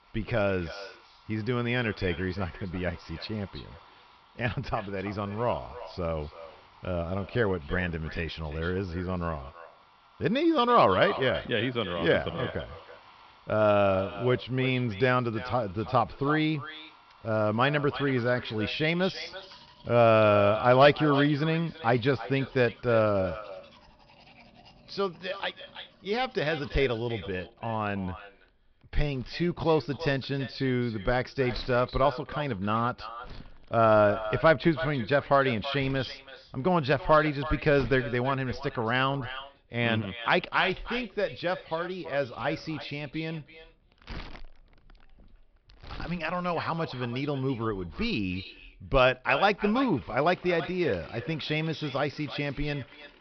because he's doing The Undertaker. He's not going to be IC champion. And on top of that, he's on Raw, so uh, I don't care what brand Invitational there is. He's on Raw, isn't he? He's on Raw, right? Yeah, yeah, he's on Raw. Yeah, on Raw. okay. Uh, which means down to the to- the top three. Uh, my number three is actually Sheamus. Uh, I like your reasoning. I just think that uh, so th- I you have to hesitate a little bit on paying too close attention to the backstage stuff, but also kind of not. Uh, if I have choose between Jeff Hardy and Sheamus, I'm going Jeff Hardy just because they they want him to stick around, and mm-hmm. I I think that Jeff Hardy as IC champion, I mean I don't know how much of a needle mover it would be, but I like the move, I like the idea. I think Sheamus is IC champion.